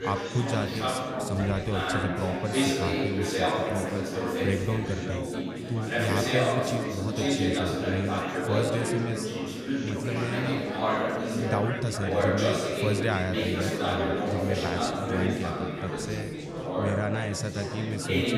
आप खुद जाके समझाते हो अच्छे से प्रॉपर सिखाते हो उस चीज़ को प्रॉपर ब्रेक डाउन करते हो तो यहाँ पे वो चीज़ बहुत अच्छी है सर मैं फ़र्स्ट डे से मैं मतलब मैं ना डाउट था सर जब मैं फर्स्ट डे आया था इधर जब मैं बैच ज्वाइन किया था तब से मेरा ना ऐसा था कि मैं सोच